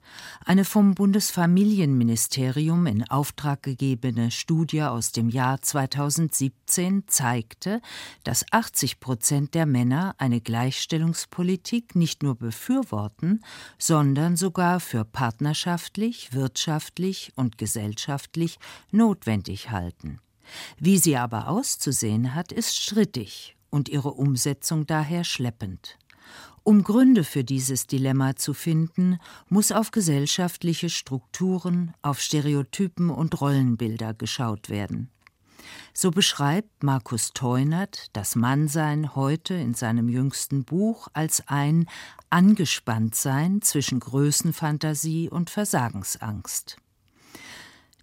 Eine vom Bundesfamilienministerium in Auftrag gegebene Studie aus dem Jahr 2017 zeigte, dass 80 Prozent der Männer eine Gleichstellungspolitik nicht nur befürworten, sondern sogar für partnerschaftlich, wirtschaftlich und gesellschaftlich notwendig halten. Wie sie aber auszusehen hat, ist strittig und ihre Umsetzung daher schleppend. Um Gründe für dieses Dilemma zu finden, muss auf gesellschaftliche Strukturen, auf Stereotypen und Rollenbilder geschaut werden. So beschreibt Markus Teunert das Mannsein heute in seinem jüngsten Buch als ein »Angespanntsein zwischen Größenfantasie und Versagensangst«.